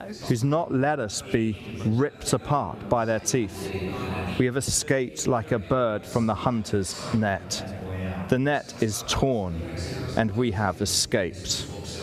who's not let us be ripped apart by their teeth. We have escaped like a bird from the hunter's net. The net is torn, and we have escaped.